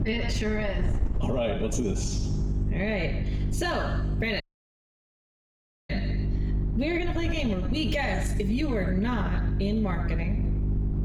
It sure is. All right, what's this? All right. So, Brandon, we are going to play a game where we guess if you were not in marketing